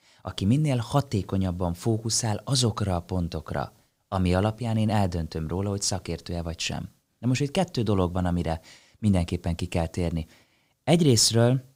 aki minél hatékonyabban fókuszál azokra a pontokra, ami alapján én eldöntöm róla, hogy szakértő vagy sem. Na most itt kettő dolog van, amire mindenképpen ki kell térni. Egyrésztről